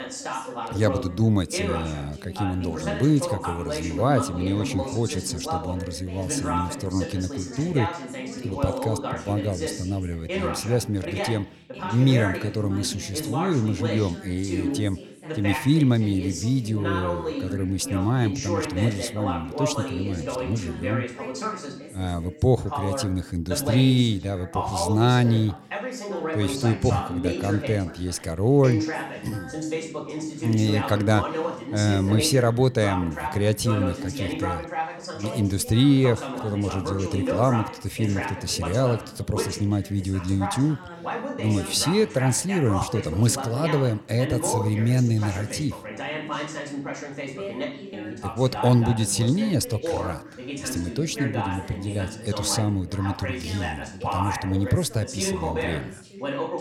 Я буду думать, каким он должен быть, как его развивать, и мне очень хочется, чтобы он развивался именно в сторону кинокультуры, чтобы подкаст помогал устанавливать нам связь между тем, миром, в котором мы существуем, мы живем, и тем теми фильмами или видео, которые мы снимаем, потому что мы же с вами мы точно понимаем, что мы живем э, в эпоху креативных индустрий, да, в эпоху знаний, то есть в ту эпоху, когда контент есть король, и когда э, мы все работаем в креативных каких-то индустриях, кто-то может делать рекламу, кто-то фильмы, кто-то сериалы, кто-то просто снимает видео для YouTube но мы все транслируем что-то, мы складываем этот современный нарратив. Так вот, он будет сильнее сто крат, если мы точно будем определять эту самую драматургию, потому что мы не просто описываем время.